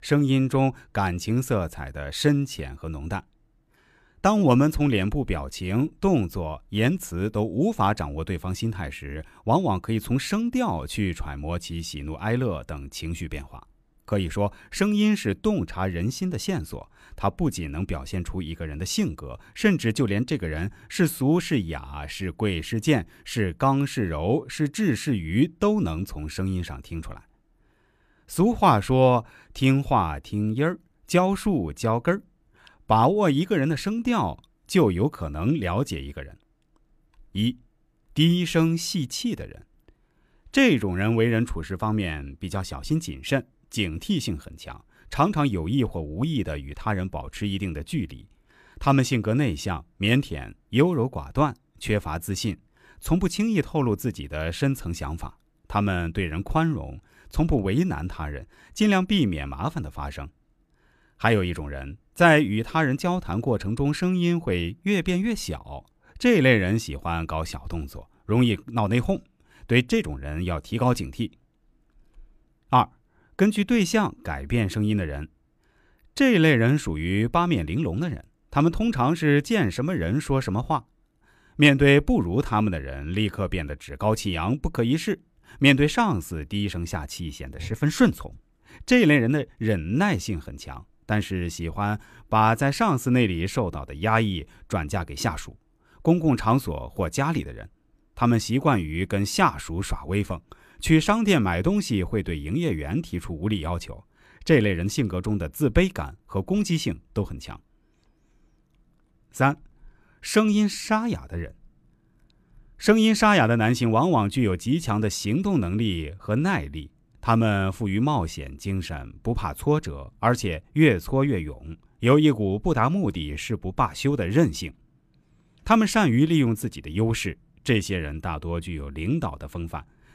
声音中感情色彩的深浅和浓淡。当我们从脸部表情、动作、言辞都无法掌握对方心态时，往往可以从声调去揣摩其喜怒哀乐等情绪变化。可以说，声音是洞察人心的线索。它不仅能表现出一个人的性格，甚至就连这个人是俗是雅、是贵是贱、是刚是柔、是智是愚，都能从声音上听出来。俗话说：“听话听音儿，教树教根儿。”把握一个人的声调，就有可能了解一个人。一，低声细气的人，这种人为人处事方面比较小心谨慎。警惕性很强，常常有意或无意的与他人保持一定的距离。他们性格内向、腼腆、优柔寡断，缺乏自信，从不轻易透露自己的深层想法。他们对人宽容，从不为难他人，尽量避免麻烦的发生。还有一种人在与他人交谈过程中，声音会越变越小。这类人喜欢搞小动作，容易闹内讧。对这种人要提高警惕。根据对象改变声音的人，这一类人属于八面玲珑的人。他们通常是见什么人说什么话，面对不如他们的人，立刻变得趾高气扬、不可一世；面对上司，低声下气，显得十分顺从。这一类人的忍耐性很强，但是喜欢把在上司那里受到的压抑转嫁给下属、公共场所或家里的人。他们习惯于跟下属耍威风。去商店买东西会对营业员提出无理要求，这类人性格中的自卑感和攻击性都很强。三，声音沙哑的人。声音沙哑的男性往往具有极强的行动能力和耐力，他们富于冒险精神，不怕挫折，而且越挫越勇，有一股不达目的誓不罢休的韧性。他们善于利用自己的优势，这些人大多具有领导的风范。